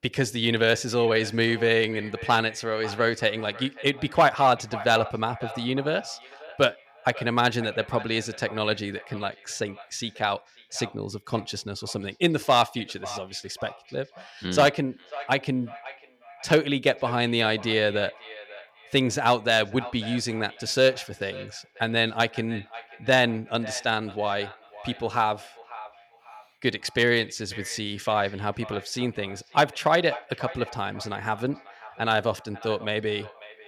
because the universe is always moving and the planets are always rotating, like you, it'd be quite hard to develop a map of the universe. But I can imagine that there probably is a technology that can like sink, seek out signals of consciousness or something in the far future. This is obviously speculative. Mm. So I can, I can. Totally get behind the idea that things out there would be using that to search for things. And then I can then understand why people have good experiences with CE5 and how people have seen things. I've tried it a couple of times and I haven't. And I've often thought maybe